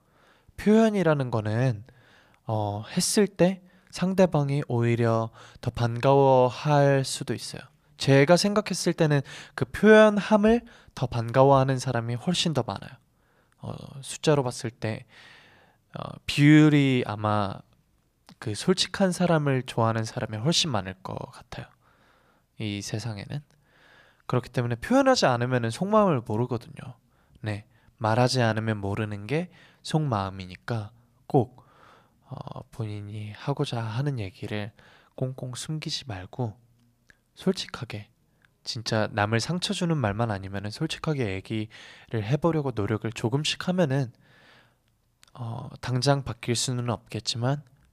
표현이라는 거는 어, 했을 때 상대방이 오히려 더 반가워할 수도 있어요. 제가 생각했을 때는 그 표현함을 더 반가워하는 사람이 훨씬 더 많아요. 어, 숫자로 봤을 때 어, 비율이 아마. 그 솔직한 사람을 좋아하는 사람이 훨씬 많을 것 같아요. 이 세상에는. 그렇기 때문에 표현하지 않으면 속마음을 모르거든요. 네. 말하지 않으면 모르는 게 속마음이니까 꼭 어, 본인이 하고자 하는 얘기를 꽁꽁 숨기지 말고 솔직하게 진짜 남을 상처주는 말만 아니면 솔직하게 얘기를 해보려고 노력을 조금씩 하면 어, 당장 바뀔 수는 없겠지만